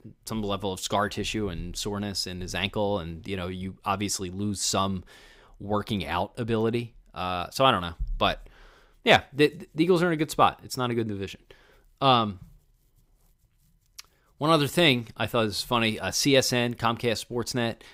some level of scar tissue and soreness in his ankle, and you know, you obviously lose some working out ability. Uh, so I don't know, but yeah, the, the Eagles are in a good spot. It's not a good division. Um, one other thing, I thought was funny: uh, CSN Comcast SportsNet